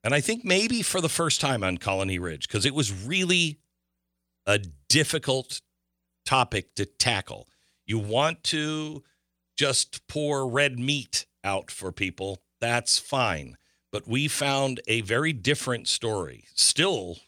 And I think maybe for the first time on Colony Ridge, because it was really a difficult topic to tackle. You want to just pour red meat out for people? That's fine, but we found a very different story. Still